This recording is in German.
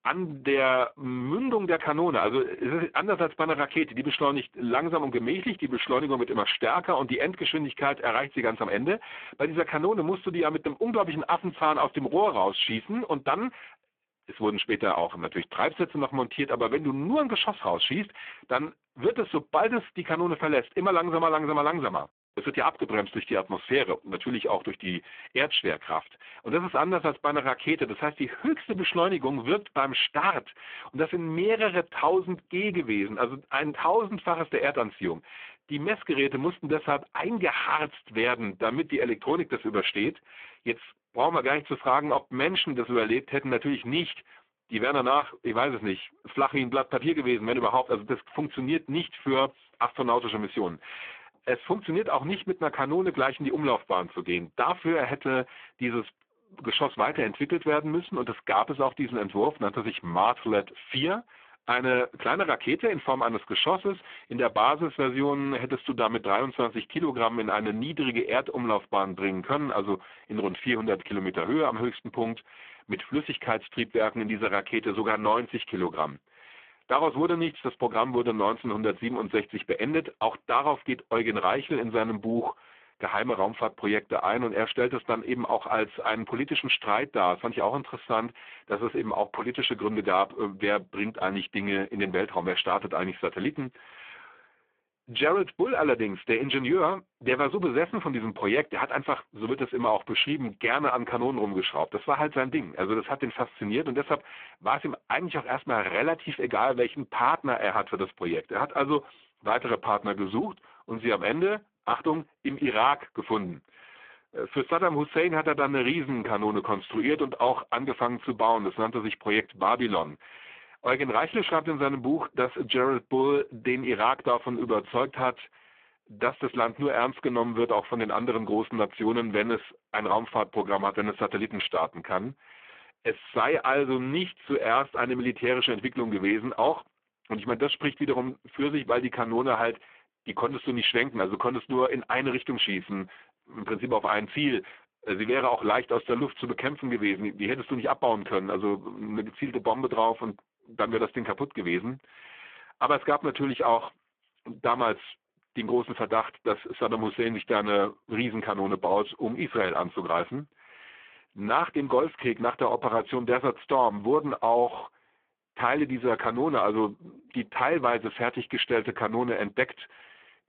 an der Mündung der Kanone. Also es ist anders als bei einer Rakete, die beschleunigt langsam und gemächlich, die Beschleunigung wird immer stärker und die Endgeschwindigkeit erreicht sie ganz am Ende. Bei dieser Kanone musst du die ja mit einem unglaublichen Affenzahn aus dem Rohr rausschießen und dann, es wurden später auch natürlich Treibsätze noch montiert, aber wenn du nur ein Geschoss rausschießt, dann wird es, sobald es die Kanone verlässt, immer langsamer, langsamer, langsamer. Es wird ja abgebremst durch die Atmosphäre und natürlich auch durch die Erdschwerkraft. Und das ist anders als bei einer Rakete. Das heißt, die höchste Beschleunigung wirkt beim Start. Und das sind mehrere tausend G gewesen, also ein tausendfaches der Erdanziehung. Die Messgeräte mussten deshalb eingeharzt werden, damit die Elektronik das übersteht. Jetzt brauchen wir gar nicht zu fragen, ob Menschen das überlebt hätten. Natürlich nicht. Die wären danach, ich weiß es nicht, flach wie ein Blatt Papier gewesen, wenn überhaupt. Also das funktioniert nicht für astronautische Missionen. Es funktioniert auch nicht mit einer Kanone gleich in die Umlaufbahn zu gehen. Dafür hätte dieses Geschoss weiterentwickelt werden müssen und es gab es auch diesen Entwurf, nannte sich Martlet 4. Eine kleine Rakete in Form eines Geschosses. In der Basisversion hättest du damit 23 Kilogramm in eine niedrige Erdumlaufbahn bringen können, also in rund 400 Kilometer Höhe am höchsten Punkt. Mit Flüssigkeitstriebwerken in dieser Rakete sogar 90 Kilogramm. Daraus wurde nichts, das Programm wurde 1967 beendet, auch darauf geht Eugen Reichel in seinem Buch Geheime Raumfahrtprojekte ein und er stellt es dann eben auch als einen politischen Streit dar. Das fand ich auch interessant, dass es eben auch politische Gründe gab, wer bringt eigentlich Dinge in den Weltraum, wer startet eigentlich Satelliten. Gerald Bull allerdings, der Ingenieur, der war so besessen von diesem Projekt, er hat einfach, so wird das immer auch beschrieben, gerne an Kanonen rumgeschraubt. Das war halt sein Ding. Also das hat ihn fasziniert und deshalb war es ihm eigentlich auch erstmal relativ egal, welchen Partner er hat für das Projekt. Er hat also weitere Partner gesucht und sie am Ende, Achtung, im Irak gefunden. Für Saddam Hussein hat er dann eine Riesenkanone konstruiert und auch angefangen zu bauen. Das nannte sich Projekt Babylon. Eugen Reichle schreibt in seinem Buch, dass Gerald Bull den Irak davon überzeugt hat, dass das Land nur ernst genommen wird auch von den anderen großen Nationen, wenn es ein Raumfahrtprogramm hat, wenn es Satelliten starten kann. Es sei also nicht zuerst eine militärische Entwicklung gewesen auch und ich meine, das spricht wiederum für sich, weil die Kanone halt, die konntest du nicht schwenken, also du konntest nur in eine Richtung schießen, im Prinzip auf ein Ziel. Sie wäre auch leicht aus der Luft zu bekämpfen gewesen, die, die hättest du nicht abbauen können, also eine gezielte Bombe drauf und dann wäre das Ding kaputt gewesen. Aber es gab natürlich auch damals den großen Verdacht, dass Saddam Hussein sich da eine Riesenkanone baut, um Israel anzugreifen. Nach dem Golfkrieg, nach der Operation Desert Storm wurden auch Teile dieser Kanone, also die teilweise fertiggestellte Kanone, entdeckt